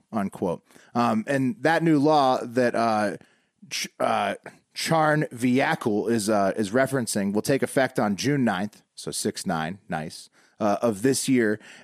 Unquote. Um, and that new law that. Uh, ch- uh, charn vehicle is uh, is referencing will take effect on june 9th so 6-9 nice uh, of this year